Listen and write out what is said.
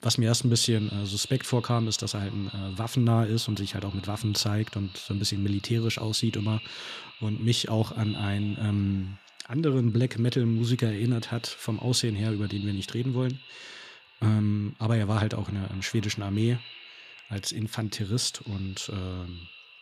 was mir erst ein bisschen äh, suspekt vorkam, ist, dass er halt ein äh, Waffennah ist und sich halt auch mit Waffen zeigt und so ein bisschen militärisch aussieht immer und mich auch an einen ähm, anderen Black Metal Musiker erinnert hat, vom Aussehen her, über den wir nicht reden wollen. Ähm, aber er war halt auch in der, in der schwedischen Armee als Infanterist und